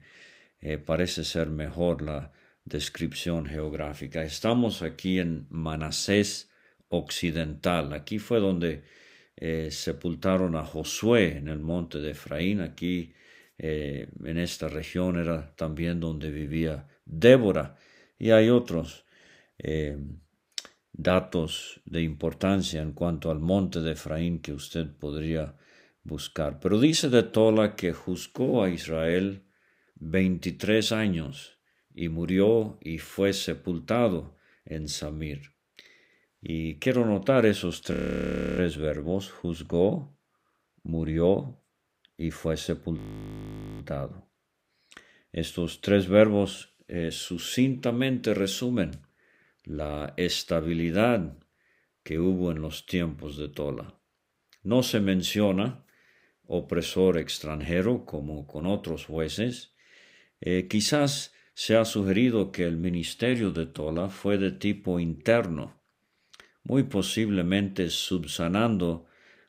Eh, parece ser mejor la descripción geográfica. Estamos aquí en Manasés occidental. Aquí fue donde eh, sepultaron a Josué en el Monte de Efraín. Aquí. Eh, en esta región era también donde vivía Débora. Y hay otros eh, datos de importancia en cuanto al monte de Efraín que usted podría buscar. Pero dice de Tola que juzgó a Israel 23 años y murió y fue sepultado en Samir. Y quiero notar esos tres verbos. Juzgó, murió y fue sepultado. Estos tres verbos eh, sucintamente resumen la estabilidad que hubo en los tiempos de Tola. No se menciona opresor extranjero como con otros jueces. Eh, quizás se ha sugerido que el ministerio de Tola fue de tipo interno, muy posiblemente subsanando